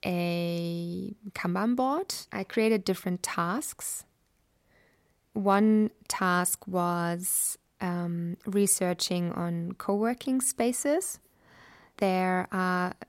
a Kanban board. I created different tasks. One task was um, researching on co working spaces. There are